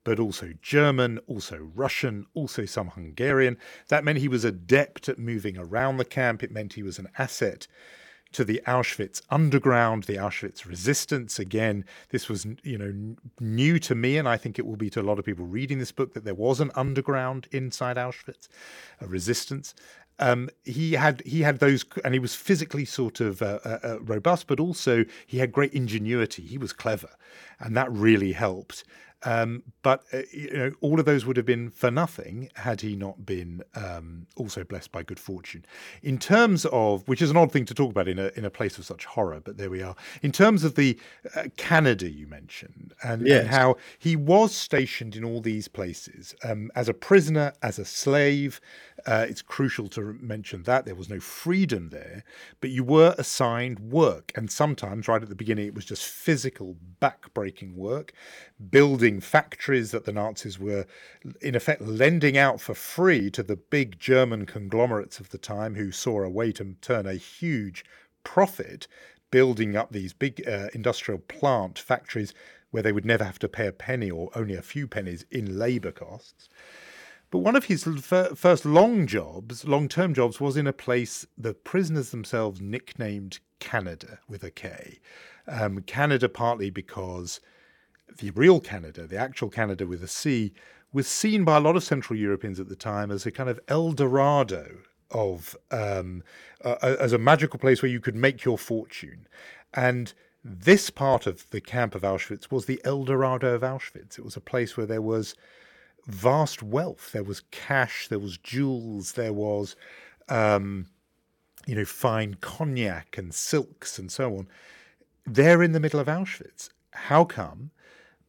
but also German, also Russian, also some Hungarian that meant he was adept at moving around the camp. it meant he was an asset. To the Auschwitz underground, the Auschwitz resistance. Again, this was, you know, new to me, and I think it will be to a lot of people reading this book that there was an underground inside Auschwitz, a resistance. Um, he had he had those, and he was physically sort of uh, uh, robust, but also he had great ingenuity. He was clever, and that really helped. Um, but uh, you know, all of those would have been for nothing had he not been um, also blessed by good fortune. In terms of, which is an odd thing to talk about in a in a place of such horror, but there we are. In terms of the uh, Canada you mentioned, and, yes. and how he was stationed in all these places um, as a prisoner, as a slave. Uh, it's crucial to mention that there was no freedom there, but you were assigned work, and sometimes, right at the beginning, it was just physical backbreaking work, building. Factories that the Nazis were in effect lending out for free to the big German conglomerates of the time who saw a way to turn a huge profit building up these big uh, industrial plant factories where they would never have to pay a penny or only a few pennies in labor costs. But one of his fir- first long jobs, long term jobs, was in a place the prisoners themselves nicknamed Canada with a K. Um, Canada partly because. The real Canada, the actual Canada with a sea, was seen by a lot of Central Europeans at the time as a kind of El Dorado, of, um, uh, as a magical place where you could make your fortune. And this part of the camp of Auschwitz was the El Dorado of Auschwitz. It was a place where there was vast wealth. There was cash, there was jewels, there was, um, you know, fine cognac and silks and so on. They're in the middle of Auschwitz. How come?